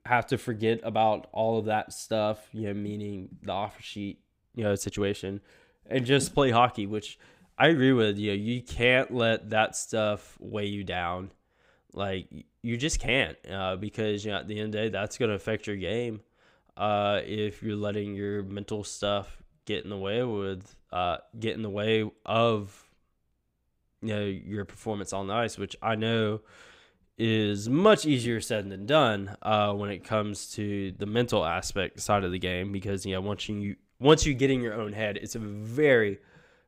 have to forget about all of that stuff. You know, meaning the offer sheet, you know, situation, and just play hockey. Which I agree with. You know, you can't let that stuff weigh you down, like you just can't, uh, because you know, at the end of the day, that's going to affect your game. Uh, if you're letting your mental stuff get in the way with, uh, get in the way of, you know, your performance on the ice, which I know is much easier said than done uh, when it comes to the mental aspect side of the game, because, you know, once you, once you get in your own head, it's a very,